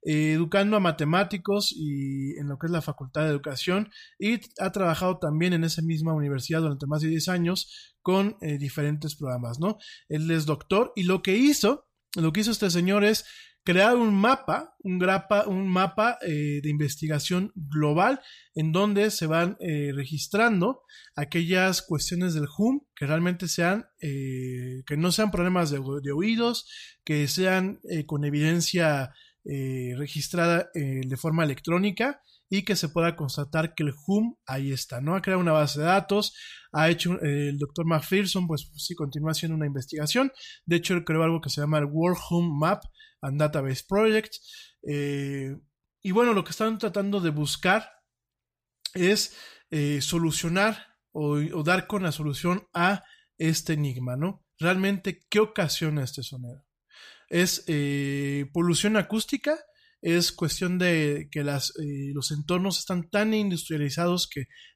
eh, educando a matemáticos y en lo que es la facultad de educación, y ha trabajado también en esa misma universidad durante más de 10 años con eh, diferentes programas. ¿no? Él es doctor y lo que hizo, lo que hizo este señor es crear un mapa, un, grapa, un mapa eh, de investigación global en donde se van eh, registrando aquellas cuestiones del HUM que realmente sean, eh, que no sean problemas de, de oídos, que sean eh, con evidencia eh, registrada eh, de forma electrónica y que se pueda constatar que el HUM ahí está. No ha creado una base de datos, ha hecho eh, el doctor McPherson, pues sí, continúa haciendo una investigación. De hecho, creó algo que se llama el World Home Map. And database project eh, y bueno lo que están tratando de buscar es eh, solucionar o, o dar con la solución a este enigma no realmente qué ocasiona este sonido es eh, polución acústica es cuestión de que las, eh, los entornos están tan industrializados que